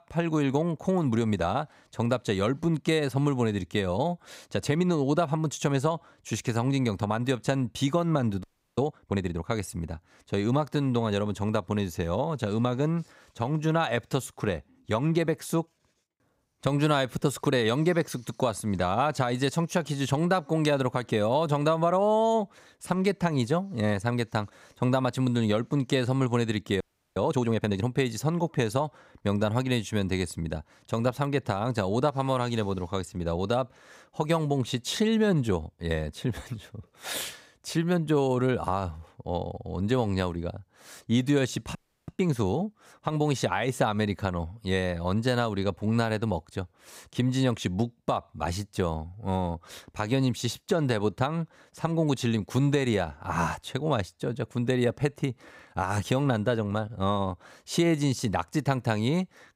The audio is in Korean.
8910, 콩은 무료입니다. 정답자 10분께 선물 보내드릴게요. 자, 재밌는 오답 한번 추첨해서 주식회사 홍진경 더만두협찬 비건 만두도 보내드리도록 하겠습니다. 저희 음악 듣는 동안 여러분 정답 보내주세요. 자, 음악은 정준하 애프터스쿨의 영계백숙 정준아 이프터스쿨의 연계백숙 듣고 왔습니다. 자, 이제 청취자 퀴즈 정답 공개하도록 할게요. 정답은 바로 삼계탕이죠? 예, 삼계탕. 정답 맞힌 분들은 10분께 선물 보내드릴게요. 조우종의 FM 일진 홈페이지 선곡표에서 명단 확인해 주시면 되겠습니다. 정답 삼계탕. 자, 오답 한번 확인해 보도록 하겠습니다. 오답 허경봉 씨 칠면조. 예, 칠면조. 칠면조를, 아 어, 언제 먹냐, 우리가. 이두열 씨 팥빙수. 황봉희 씨 아이스 아메리카노. 예, 언제나 우리가 복날에도 먹죠. 김진영 씨 묵밥. 맛있죠. 어, 박연임 씨 십전 대보탕309 7님군대리아 아, 최고 맛있죠. 군대리아 패티. 아, 기억난다, 정말. 어, 시혜진 씨 낙지 탕탕이.